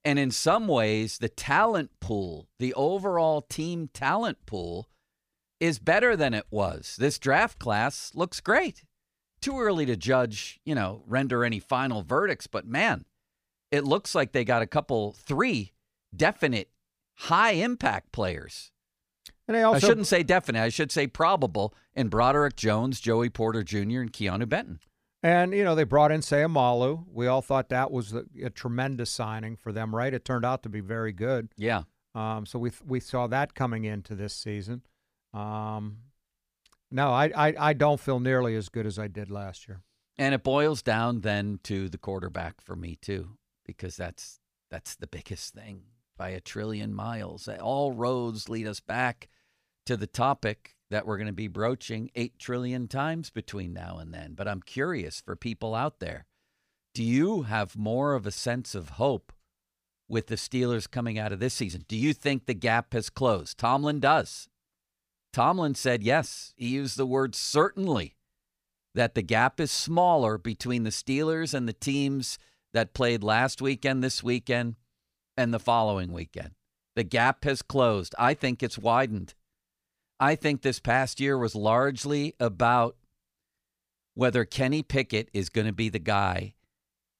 And in some ways, the talent pool, the overall team talent pool, is better than it was. This draft class looks great. Too early to judge, you know, render any final verdicts, but man, it looks like they got a couple, three definite high impact players. And also, i shouldn't say definite i should say probable in broderick jones joey porter jr and keanu benton and you know they brought in sayamalu we all thought that was a, a tremendous signing for them right it turned out to be very good yeah um, so we we saw that coming into this season um no I, I i don't feel nearly as good as i did last year. and it boils down then to the quarterback for me too because that's that's the biggest thing by a trillion miles all roads lead us back to the topic that we're going to be broaching 8 trillion times between now and then. But I'm curious for people out there. Do you have more of a sense of hope with the Steelers coming out of this season? Do you think the gap has closed? Tomlin does. Tomlin said yes. He used the word certainly that the gap is smaller between the Steelers and the teams that played last weekend, this weekend and the following weekend. The gap has closed. I think it's widened. I think this past year was largely about whether Kenny Pickett is going to be the guy.